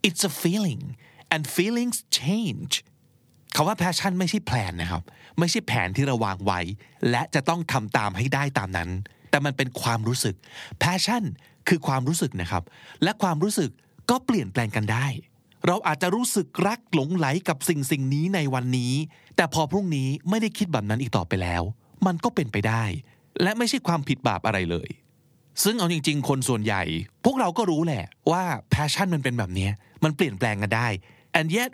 it's a feeling and feelings change คำว่า passion ไม่ใช่แผนนะครับไม่ใช่แผนที่ระวางไว้และจะต้องทำตามให้ได้ตามนั้นแต่มันเป็นความรู้สึก passion คือความรู้สึกนะครับและความรู้สึกก็เปลี่ยนแปลงกันได้เราอาจจะรู้สึกรักหลงไหลกับสิ่งสิ่งนี้ในวันนี้แต่พอพรุ่งนี้ไม่ได้คิดแบบนั้นอีกต่อไปแล้วมันก็เป็นไปได้และไม่ใช่ความผิดบาปอะไรเลยซึ่งเอาจริงๆคนส่วนใหญ่พวกเราก็รู้แหละว่าแพช s ั่นมันเป็นแบบนี้มันเปลี่ยนแปลงกันได้ and yet